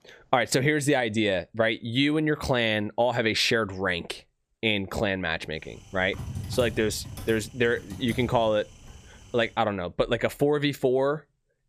all right. So here's the idea, right? You and your clan all have a shared rank in clan matchmaking, right? So like there's there's there you can call it, like I don't know, but like a four v four.